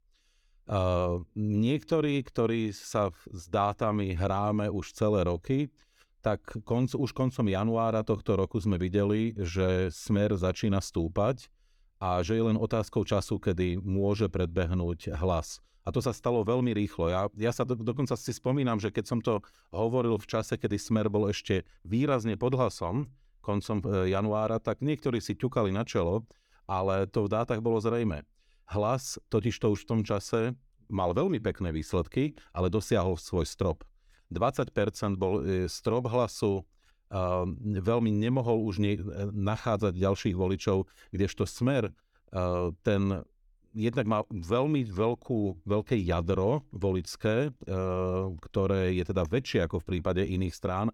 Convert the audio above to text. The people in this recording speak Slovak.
Niektorí, ktorí sa s dátami hráme už celé roky, tak konc, už koncom januára tohto roku sme videli, že smer začína stúpať a že je len otázkou času, kedy môže predbehnúť hlas. A to sa stalo veľmi rýchlo. Ja, ja sa do, dokonca si spomínam, že keď som to hovoril v čase, kedy smer bol ešte výrazne pod hlasom, koncom januára, tak niektorí si ťukali na čelo, ale to v dátach bolo zrejme. Hlas totiž to už v tom čase mal veľmi pekné výsledky, ale dosiahol svoj strop. 20% bol strop hlasu, veľmi nemohol už nachádzať ďalších voličov, kdežto smer ten jednak má veľmi veľkú, veľké jadro volické, ktoré je teda väčšie ako v prípade iných strán.